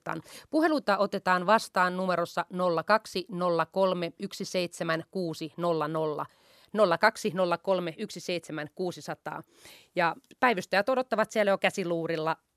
Puheluita otetaan vastaan numerossa 020317600. 020317600. Päivystöjä odottavat siellä jo käsiluurilla